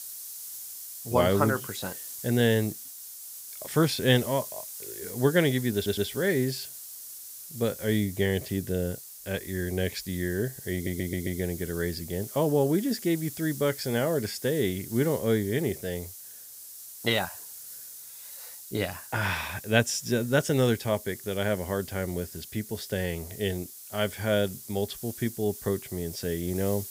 100% you? and then first and all, we're going to give you this raise but are you guaranteed the at your next year are you going to get a raise again oh well we just gave you 3 bucks an hour to stay we don't owe you anything yeah yeah, ah, that's that's another topic that I have a hard time with is people staying. And I've had multiple people approach me and say, you know,